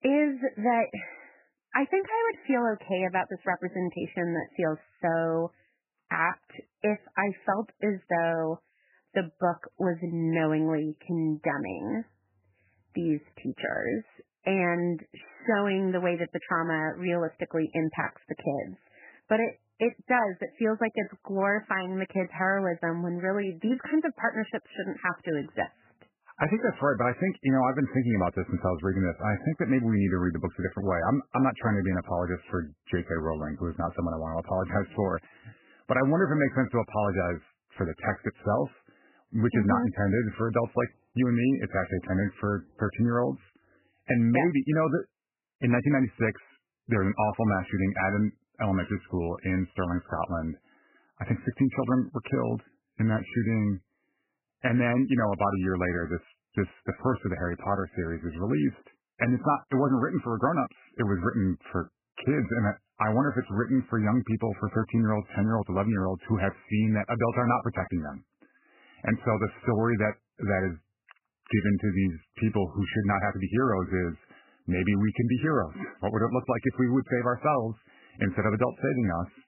is that I think I would feel okay about this representation that feels so apt if I felt as though the book was knowingly condemning these teachers and showing the way that the trauma realistically impacts the kids. But it it does. It feels like it's glorifying the kids' heroism when really these kinds of partnerships shouldn't have to exist. I think that's right. But I think you know I've been thinking about this since I was reading this, and I think that maybe we need to read the books a different way. I'm I'm not trying to be an apologist for J.K. Rowling, who is not someone I want to apologize for. But I wonder if it makes sense to apologize for the text itself, which mm-hmm. is not intended for adults like you and me. It's actually intended for thirteen-year-olds, and maybe yeah. you know that in 1996 there was an awful mass shooting at an. Elementary school in Sterling, Scotland. I think sixteen children were killed in that shooting. And then, you know, about a year later, this this the first of the Harry Potter series is released. And it's not it wasn't written for grownups. It was written for kids. And I, I wonder if it's written for young people for thirteen year olds, ten year olds, eleven year olds who have seen that adults are not protecting them. And so the story that that is given to these people who should not have to be heroes is, Maybe we can be heroes. What would it look like if we would save ourselves instead of adults saving us?